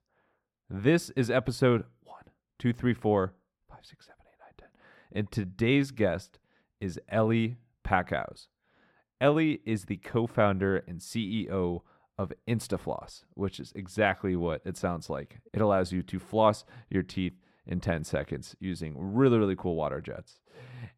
This is episode 1, 2, 3, 4, 5, 6, seven, 8, 9, 10, and today's guest is Ellie Packhouse. Ellie is the co-founder and CEO of Instafloss, which is exactly what it sounds like. It allows you to floss your teeth. In 10 seconds, using really, really cool water jets.